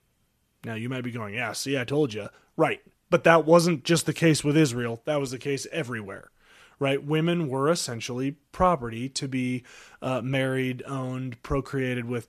Now you might be going, Yeah, see, I told you. Right. But that wasn't just the case with Israel; that was the case everywhere, right? Women were essentially property to be uh, married, owned, procreated with